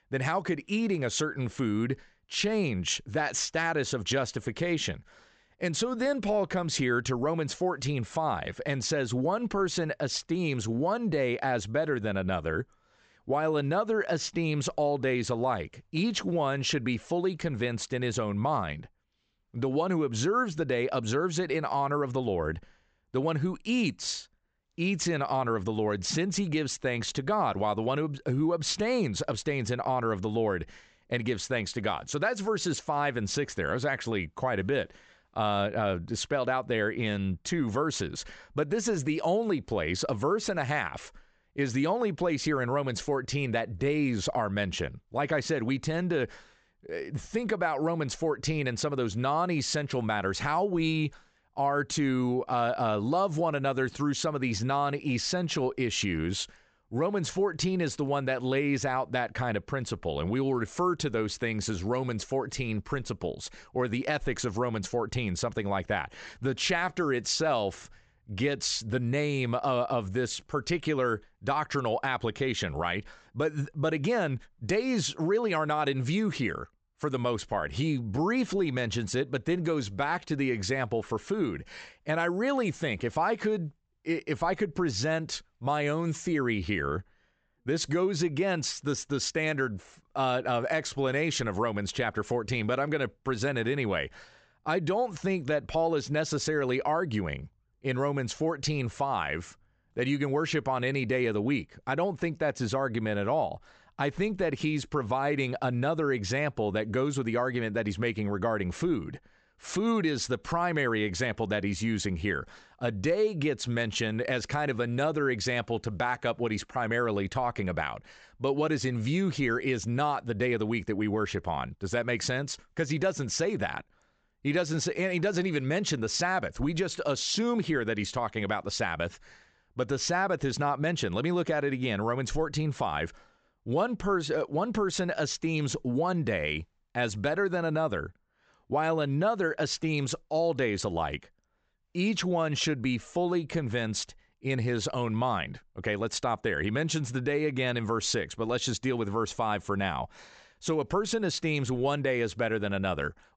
then how could eating a certain food change that status of justification? And so then Paul comes here to Romans 14:5 and says one person esteems one day as better than another, while another esteems all days alike. Each one should be fully convinced in his own mind. The one who observes the day observes it in honor of the Lord. The one who eats, eats in honor of the Lord, since he gives thanks to God. While the one who, who abstains, abstains in honor of the Lord and gives thanks to God. So that's verses five and six there. It was actually quite a bit uh, uh, spelled out there in two verses. But this is the only place, a verse and a half is the only place here in Romans 14 that days are mentioned. Like I said, we tend to think about romans 14 and some of those non-essential matters how we are to uh, uh, love one another through some of these non-essential issues romans 14 is the one that lays out that kind of principle and we will refer to those things as romans 14 principles or the ethics of romans 14 something like that the chapter itself gets the name of, of this particular doctrinal application, right? But but again, days really are not in view here for the most part. He briefly mentions it, but then goes back to the example for food. And I really think if I could, if I could present my own theory here, this goes against this, the standard of uh, explanation of Romans chapter 14, but I'm going to present it anyway. I don't think that Paul is necessarily arguing. In Romans 14, 5, that you can worship on any day of the week. I don't think that's his argument at all. I think that he's providing another example that goes with the argument that he's making regarding food. Food is the primary example that he's using here. A day gets mentioned as kind of another example to back up what he's primarily talking about. But what is in view here is not the day of the week that we worship on. Does that make sense? Because he doesn't say that. He doesn't say, and he doesn't even mention the Sabbath. We just assume here that he's talking about the Sabbath, but the Sabbath is not mentioned. Let me look at it again. Romans 14, 5. One person one person esteems one day as better than another, while another esteems all days alike. Each one should be fully convinced in his own mind. Okay, let's stop there. He mentions the day again in verse six, but let's just deal with verse five for now. So, a person esteems one day as better than another.